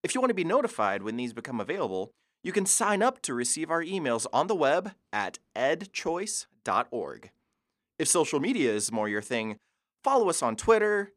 If you want to be notified when these become available, you can sign up to receive our emails on the web at edchoice.org. If social media is more your thing, follow us on Twitter,